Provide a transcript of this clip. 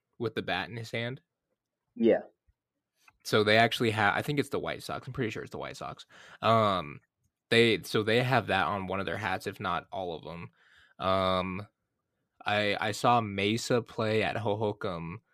with the bat in his hand. Yeah. So they actually have. I think it's the White Sox. I'm pretty sure it's the White Sox. Um, they so they have that on one of their hats, if not all of them. Um, I I saw Mesa play at HoHoKam.